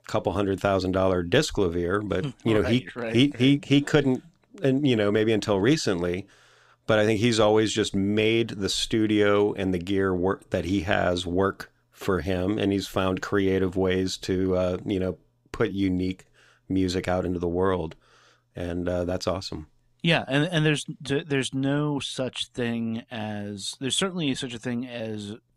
couple hundred thousand dollar disclosure, but you know, right, he, right. he he he couldn't, and you know, maybe until recently, but I think he's always just made the studio and the gear work that he has work for him, and he's found creative ways to uh, you know put unique music out into the world and uh, that's awesome yeah and, and there's there's no such thing as there's certainly such a thing as